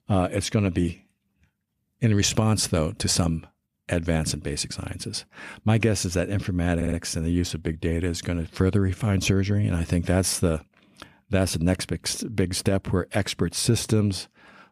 uh, it's going to be. In response, though, to some advance in basic sciences, my guess is that informatics and the use of big data is going to further refine surgery. And I think that's the, that's the next big, big step where expert systems